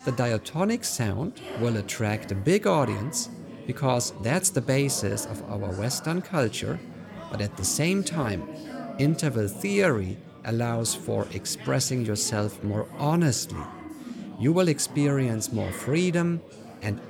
The diatonic sound will attract a big audience because that's the basis of our Western culture. But at the same time, interval theory. Allows for expressing yourself more honestly. You will experience more freedom and